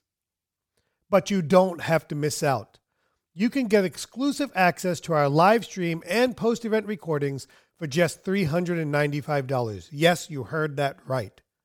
But you don't have to miss out. You can get exclusive access to our live stream and post event recordings for just $395. Yes, you heard that right.